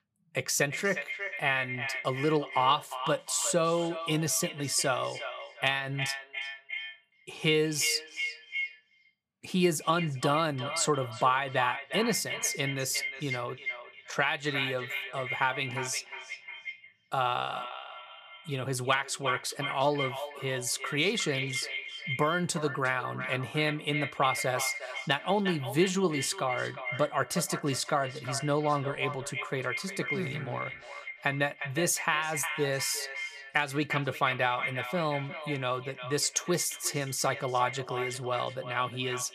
eccentric and a little off, but so innocently so, and his he is undone, sort of by that innocence in this, you know, tragedy of of having his, uh, you know, his wax works and all of his creations burned to the ground and him in the process not only visually scarred but artistically scarred that he's no longer able to create artistically mm-hmm. anymore and that this has this as we come to find out in the film you know that this twists him psychologically as well that now he is